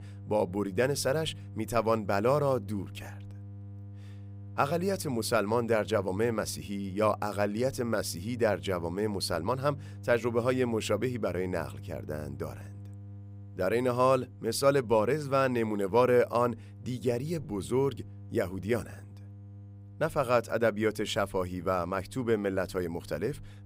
با بریدن سرش میتوان توان بلا را دور کرد. اقلیت مسلمان در جوامع مسیحی یا اقلیت مسیحی در جوامع مسلمان هم تجربه های مشابهی برای نقل کردن دارند. در این حال، مثال بارز و نمونوار آن دیگری بزرگ یهودیانند. نه فقط ادبیات شفاهی و مکتوب ملت‌های مختلف،